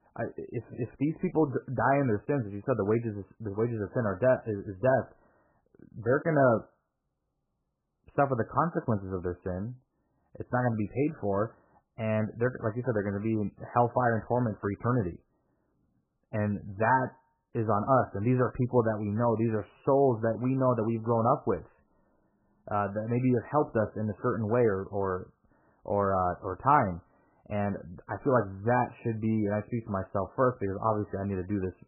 I, if if these people d- die in their sins, as you said, the wages is, the wages of sin are death. Is, is death? They're gonna suffer the consequences of their sin. It's not gonna be paid for, and they're like you said, they're gonna be in hellfire and torment for eternity. And that is on us. And these are people that we know. These are souls that we know that we've grown up with. Uh, that maybe have helped us in a certain way or or or, uh, or time and I feel like that should be and I speak to myself first because obviously I need to do this